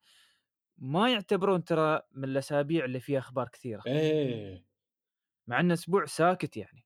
ما يعتبرون ترى من الاسابيع اللي فيها اخبار كثيره إيه. مع ان اسبوع ساكت يعني